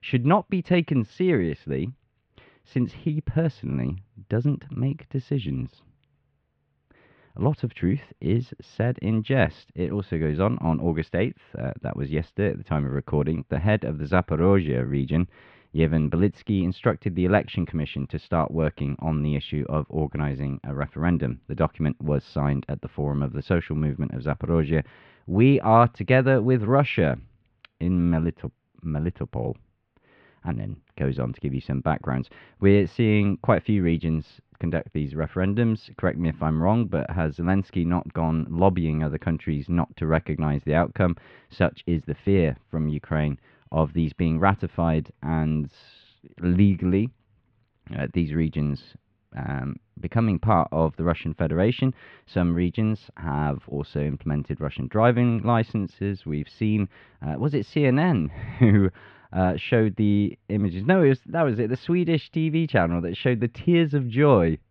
should not be taken seriously since he personally doesn't make decisions. A lot of truth is said in jest. It also goes on on August 8th, uh, that was yesterday at the time of recording, the head of the Zaporozhye region, Yevhen Belitsky, instructed the Election Commission to start working on the issue of organizing a referendum. The document was signed at the Forum of the Social Movement of Zaporozhye. We are together with Russia in Melito- Melitopol. And then goes on to give you some backgrounds. We're seeing quite a few regions. Conduct these referendums. Correct me if I'm wrong, but has Zelensky not gone lobbying other countries not to recognize the outcome? Such is the fear from Ukraine of these being ratified and legally, uh, these regions. Um, becoming part of the Russian Federation, some regions have also implemented Russian driving licenses. We've seen, uh, was it CNN who uh, showed the images? No, it was that was it. The Swedish TV channel that showed the tears of joy